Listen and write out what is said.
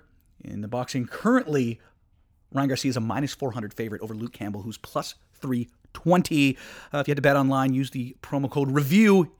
In the boxing, currently, Ryan Garcia is a minus 400 favorite over Luke Campbell, who's plus 320. Uh, if you had to bet online, use the promo code REVIEW.